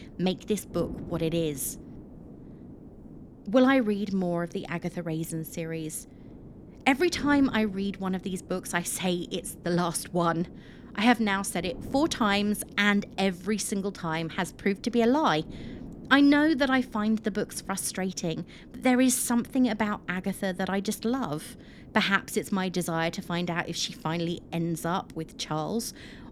make this book what it is. Will I read more of the Agatha Raisin series? Every time I read one of these books, I say it's the last one. I have now said it four times, and every single time has proved to be a lie. I know that I find the books frustrating, but there is something about Agatha that I just love. Perhaps it's my desire to find out if she finally ends up with Charles,